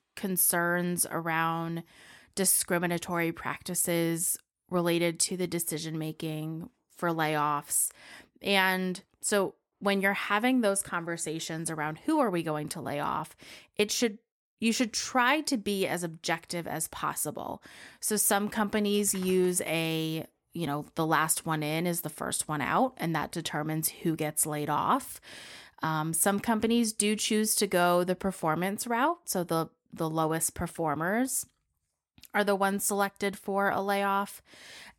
concerns around discriminatory practices related to the decision making for layoffs. And so when you're having those conversations around who are we going to lay off, it should you should try to be as objective as possible. So some companies use a, you know, the last one in is the first one out and that determines who gets laid off. Um, some companies do choose to go the performance route, so the the lowest performers. Are the ones selected for a layoff.